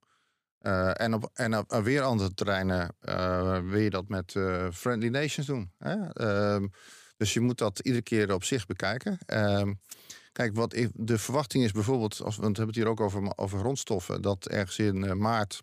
En op, en op weer andere terreinen wil je dat met friendly nations doen. Dus je moet dat iedere keer op zich bekijken. Kijk, wat de verwachting is bijvoorbeeld... want we hebben het hier ook over, over grondstoffen... dat ergens in maart,